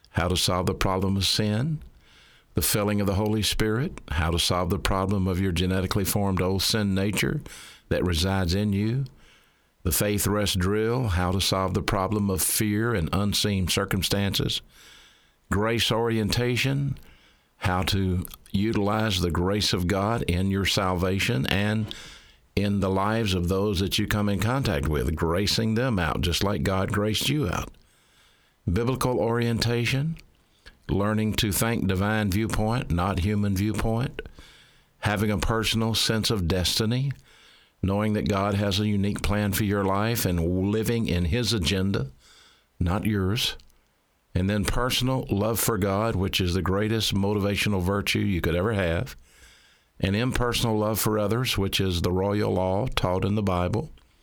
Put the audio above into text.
how to solve the problem of sin. The filling of the Holy Spirit, how to solve the problem of your genetically formed old sin nature that resides in you. The faith rest drill, how to solve the problem of fear and unseen circumstances. Grace orientation, how to utilize the grace of God in your salvation and in the lives of those that you come in contact with, gracing them out just like God graced you out. Biblical orientation, Learning to thank divine viewpoint, not human viewpoint. Having a personal sense of destiny. Knowing that God has a unique plan for your life and living in his agenda, not yours. And then personal love for God, which is the greatest motivational virtue you could ever have. And impersonal love for others, which is the royal law taught in the Bible.